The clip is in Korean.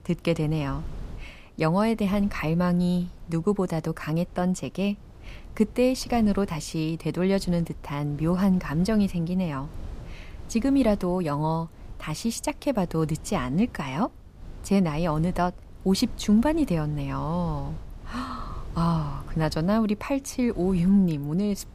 듣게 되네요. 영어에 대한 갈망이 누구보다도 강했던 제게 그때의 시간으로 다시 되돌려주는 듯한 묘한 감정이 생기네요. 지금이라도 영어 다시 시작해봐도 늦지 않을까요? 제 나이 어느덧 50 중반이 되었네요. 아, 그나저나 우리 8756님 오늘